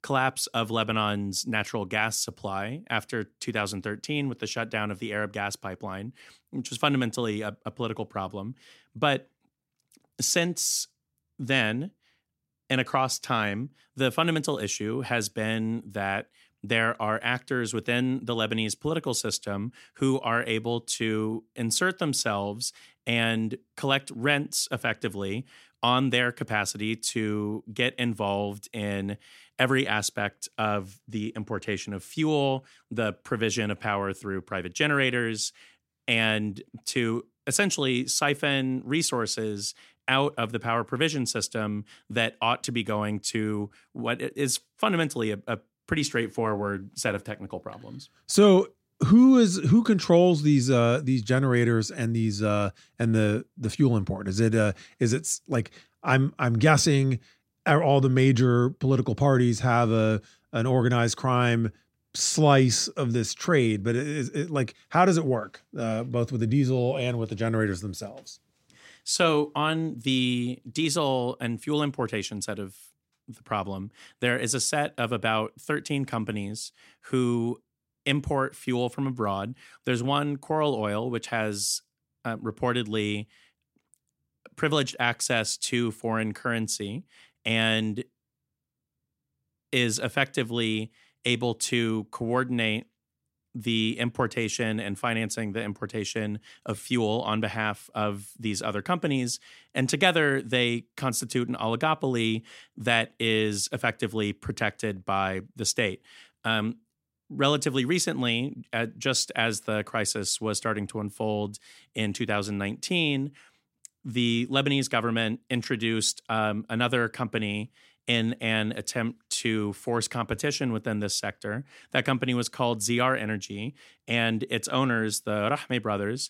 collapse of Lebanon's natural gas supply after 2013 with the shutdown of the Arab gas pipeline which was fundamentally a, a political problem but since then and across time the fundamental issue has been that there are actors within the Lebanese political system who are able to insert themselves and collect rents effectively on their capacity to get involved in every aspect of the importation of fuel, the provision of power through private generators, and to essentially siphon resources out of the power provision system that ought to be going to what is fundamentally a, a pretty straightforward set of technical problems. So, who is who controls these uh these generators and these uh and the the fuel import? Is it uh is it's like I'm I'm guessing all the major political parties have a an organized crime slice of this trade, but it is it like how does it work uh, both with the diesel and with the generators themselves? So, on the diesel and fuel importation set of the problem. There is a set of about 13 companies who import fuel from abroad. There's one, coral oil, which has uh, reportedly privileged access to foreign currency and is effectively able to coordinate. The importation and financing the importation of fuel on behalf of these other companies. And together they constitute an oligopoly that is effectively protected by the state. Um, relatively recently, uh, just as the crisis was starting to unfold in 2019, the Lebanese government introduced um, another company in an attempt to force competition within this sector. That company was called ZR Energy, and its owners, the Rahme brothers,